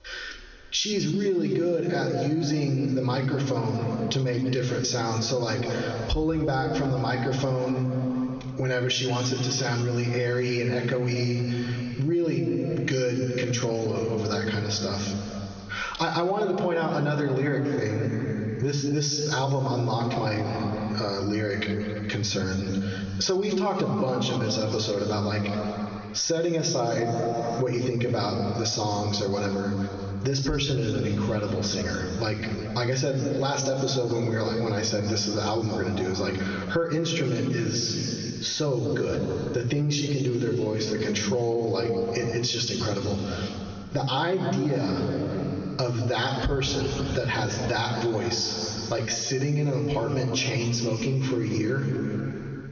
She's really good at using the microphone to make different sounds. So, like pulling back from the microphone. Whenever she wants it to sound really airy and echoey, really good control over that kind of stuff. I, I wanted to point out another lyric thing. This this album unlocked my uh, lyric concern. So we've talked a bunch in this episode about like setting aside what you think about the songs or whatever. This person is an incredible singer. Like like I said last episode when we were like when I said this is an album we're gonna do is like her instrument is. So good. The things she can do with her voice, the control, like, it, it's just incredible. The idea of that person that has that voice, like, sitting in an apartment chain smoking for a year,